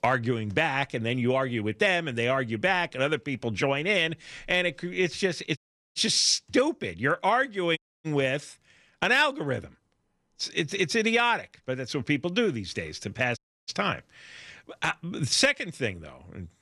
arguing back, and then you argue with them, and they argue back, and other people join in, and it, it's just it's just stupid. You're arguing with an algorithm. It's, it's it's idiotic. But that's what people do these days to pass time. Uh, the Second thing though, and